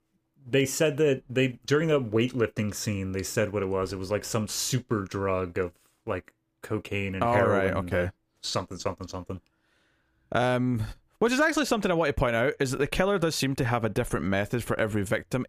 they said that they during the weightlifting scene, they said what it was. It was like some super drug of like cocaine and oh, heroin. Right. okay. Something, something, something. Um, which is actually something I want to point out is that the killer does seem to have a different method for every victim,